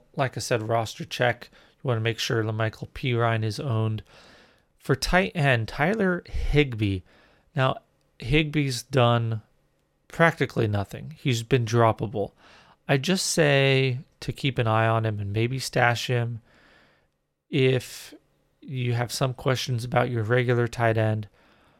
like I said, roster check. You want to make sure Lamichael P Ryan is owned. For tight end, Tyler Higby. Now Higby's done practically nothing. He's been droppable. I just say to keep an eye on him and maybe stash him if you have some questions about your regular tight end.